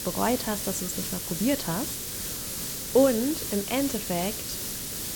bereut hast, dass du es nicht mal probiert hast. Und im Endeffekt